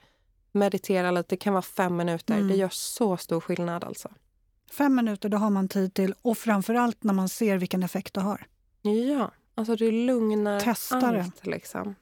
meditera lite, det kan vara fem minuter. Mm. Det gör så stor skillnad. Alltså. Fem minuter då har man tid till, och framförallt när man ser vilken effekt du har. Ja, alltså det lugnar Testa allt. Testar. Liksom.